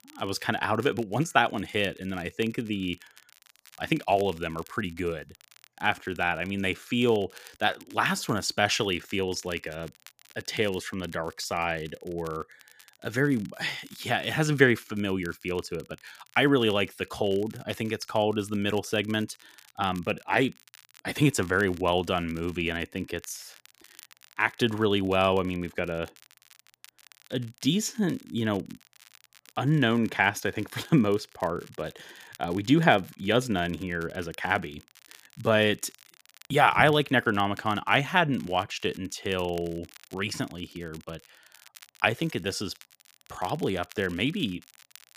I was kind of out of it, but once that one hit, and then I think the, I think all of them are pretty good. After that, I mean, they feel that last one especially feels like a, a Tales from the Dark Side or a very, yeah, it has a very familiar feel to it. But I really like the Cold, I think it's called, as the middle segment. Um, but I, I think it's a very well done movie, and I think it's acted really well. I mean, we've got a, a decent, you know. Unknown cast, I think, for the most part, but uh, we do have Yuzna in here as a cabbie. But yeah, I like Necronomicon. I hadn't watched it until recently here, but I think this is probably up there, maybe